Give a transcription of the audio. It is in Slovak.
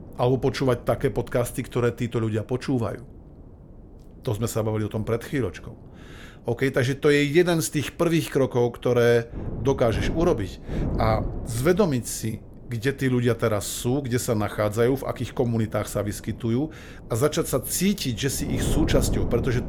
Alebo počúvať také podcasty, ktoré títo ľudia počúvajú. To sme sa bavili o tom pred chvíľočkou. Okay, takže to je jeden z tých prvých krokov, ktoré dokážeš urobiť. A zvedomiť si, kde tí ľudia teraz sú, kde sa nachádzajú, v akých komunitách sa vyskytujú a začať sa cítiť, že si ich súčasťou, pretože